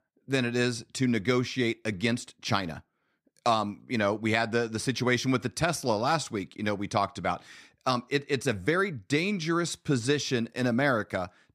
than it is to negotiate against china um, you know we had the, the situation with the tesla last week you know we talked about um, it, it's a very dangerous position in america